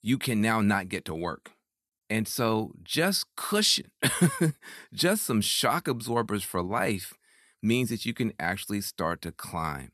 you can now not get to work and so just cushion just some shock absorbers for life means that you can actually start to climb